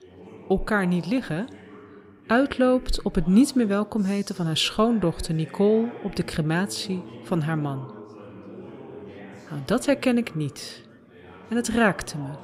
Elkaar niet liggen, uitloopt op het niet meer welkom heten van haar schoondochter Nicole op de crematie van haar man. Nou, dat herken ik niet en het raakte me.